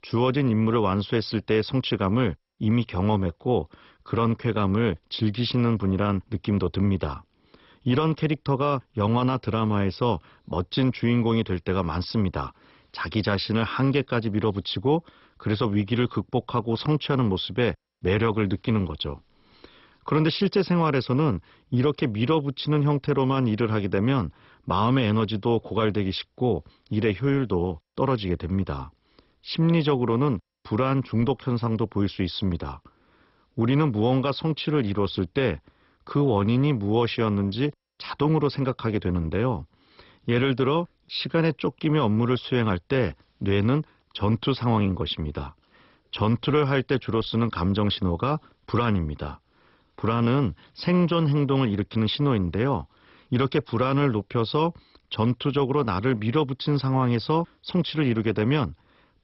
주어진 임무를 완수했을 때의 성취감을 이미 경험했고 그런 쾌감을 즐기시는 분이란 느낌도 듭니다. 이런 캐릭터가 영화나 드라마에서 멋진 주인공이 될 때가 많습니다. 자기 자신을 한계까지 밀어붙이고 그래서 위기를 극복하고 성취하는 모습에 매력을 느끼는 거죠. 그런데 실제 생활에서는 이렇게 밀어붙이는 형태로만 일을 하게 되면 마음의 에너지도 고갈되기 쉽고 일의 효율도 떨어지게 됩니다. 심리적으로는 불안 중독 현상도 보일 수 있습니다. 우리는 무언가 성취를 이루었을 때그 원인이 무엇이었는지 자동으로 생각하게 되는데요. 예를 들어, 시간에 쫓기며 업무를 수행할 때 뇌는 전투 상황인 것입니다. 전투를 할때 주로 쓰는 감정 신호가 불안입니다. 불안은 생존 행동을 일으키는 신호인데요. 이렇게 불안을 높여서 전투적으로 나를 밀어붙인 상황에서 성취를 이루게 되면